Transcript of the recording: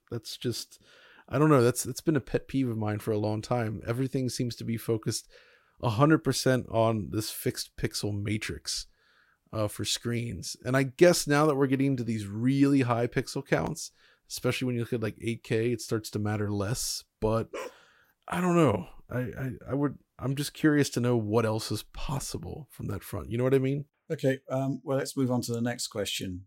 that's just i don't know that's that's been a pet peeve of mine for a long time everything seems to be focused 100% on this fixed pixel matrix uh, for screens and i guess now that we're getting to these really high pixel counts especially when you look at like 8k it starts to matter less but i don't know i, I, I would i'm just curious to know what else is possible from that front you know what i mean okay um, well let's move on to the next question